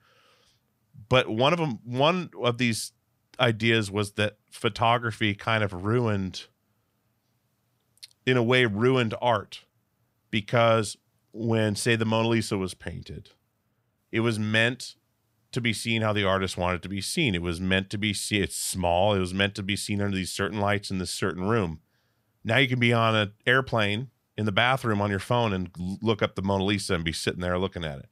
But one of them, one of these ideas, was that photography kind of ruined, in a way, ruined art because when say the Mona Lisa was painted. It was meant to be seen how the artist wanted it to be seen. It was meant to be seen. It's small. It was meant to be seen under these certain lights in this certain room. Now you can be on an airplane in the bathroom on your phone and look up the Mona Lisa and be sitting there looking at it.